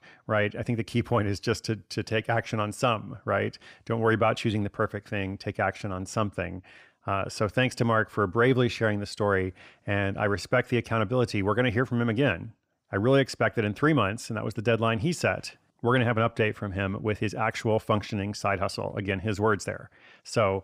Right? I think the key point is just to to take action on some. Right? Don't worry about choosing the perfect thing. Take action on something. Uh, so thanks to Mark for bravely sharing the story, and I respect the accountability. We're going to hear from him again. I really expect that in three months, and that was the deadline he set. We're going to have an update from him with his actual functioning side hustle. Again, his words there. So,